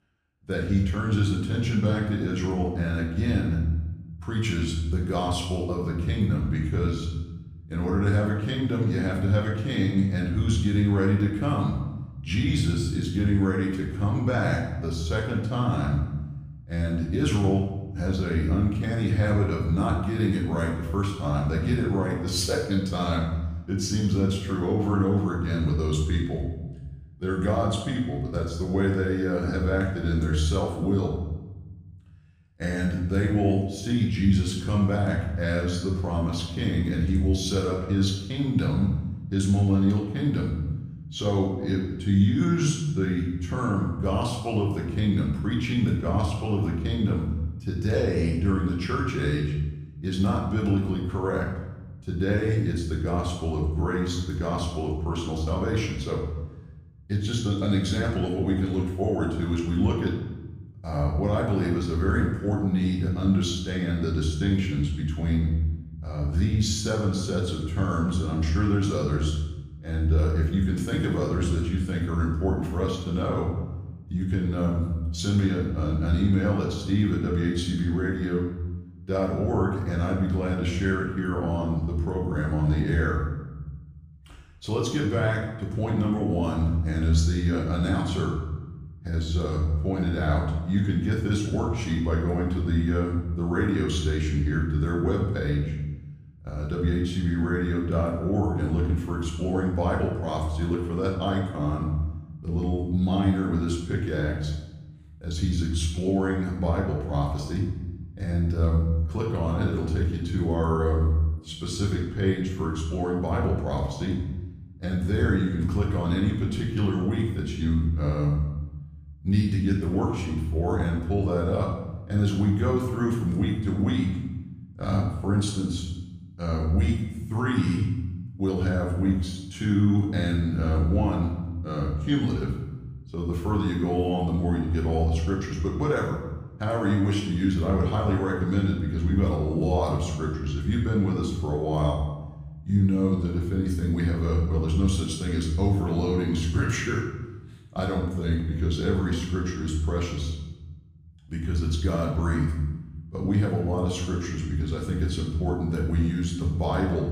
that he turns his attention back to Israel and again preaches the gospel of the kingdom because in order to have a kingdom you have to have a king and who's getting ready to come Jesus is getting ready to come back the second time and Israel has a uncanny habit of not getting it right the first time they get it right the second time it seems that's true over and over again with those people they're God's people, but that's the way they uh, have acted in their self will. And they will see Jesus come back as the promised king, and he will set up his kingdom, his millennial kingdom. So, it, to use the term gospel of the kingdom, preaching the gospel of the kingdom today during the church age, is not biblically correct. Today, it's the gospel of grace, the gospel of personal salvation. So, it's just an example of what we can look forward to as we look at uh, what I believe is a very important need to understand the distinctions between uh, these seven sets of terms, and I'm sure there's others. And uh, if you can think of others that you think are important for us to know, you can um, send me a, an, an email at steve at whcbradio.org, and I'd be glad to share it here on the program, on the air. So let's get back to point number one. And as the uh, announcer has uh, pointed out, you can get this worksheet by going to the, uh, the radio station here, to their webpage, uh, whcbradio.org, and looking for exploring Bible prophecy. Look for that icon, the little miner with his pickaxe, as he's exploring Bible prophecy. And um, click on it, it'll take you to our um, specific page for exploring Bible prophecy. And there you can click on any particular week that you um, need to get the worksheet for and pull that up. And as we go through from week to week, uh, for instance, uh, week three will have weeks two and uh, one uh, cumulative. So the further you go along, the more you'll get all the scriptures. But whatever, however you wish to use it, I would highly recommend it because we've got a lot of scriptures. If you've been with us for a while, you know that if anything, we have a well, there's no such thing as overloading scripture, I don't think, because every scripture is precious because it's God breathed. But we have a lot of scriptures because I think it's important that we use the Bible